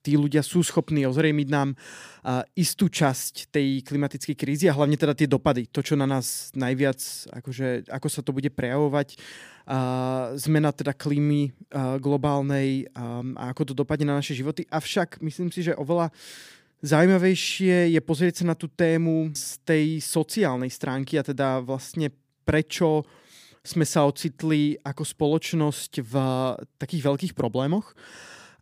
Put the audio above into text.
tí ľudia sú schopní ozrejmiť nám uh, istú časť tej klimatickej krízy a hlavně teda ty dopady, to, čo na nás najviac, akože, ako sa to bude prejavovať, uh, zmena teda klimy uh, globálnej um, a ako to dopadne na naše životy. Avšak myslím si, že oveľa zajímavější je pozrieť sa na tu tému z tej sociálnej stránky a teda vlastne prečo jsme se ocitli jako společnost v takých velkých problémoch